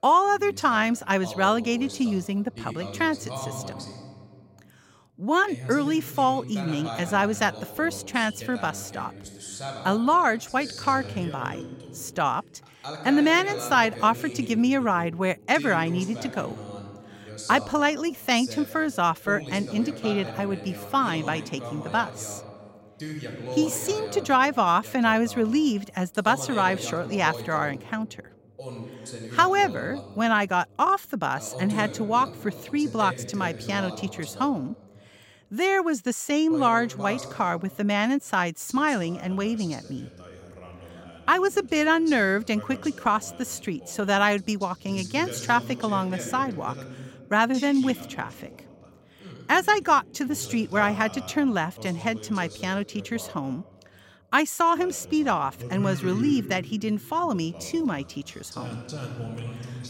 All other times I was relegated to using the public transit system. One early fall evening, as I was at the first transfer bus stop, a large white car came by, stopped, and the man inside offered to give me a ride wherever I needed to go. I politely thanked him for his offer and indicated I would be fine by taking the bus. He seemed to drive off, and I was relieved as the bus arrived shortly after our encounter. However, when I got off the bus and had to walk for three blocks to my piano teacher's home, there was the same large white car with the man inside smiling and waving at me. I was a bit unnerved and quickly crossed the street so that I would be walking against traffic along the sidewalk rather than with traffic. As I got to the street where I had to turn left and head to my piano teacher's home, I saw him speed off and was relieved that he didn't follow me to my teacher's home.